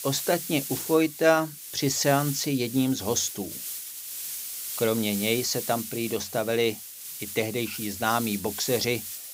ostatně u fojta při seanci jedním z hostů. Kromě něj se tam prý dostavili i tehdejší známí boxeři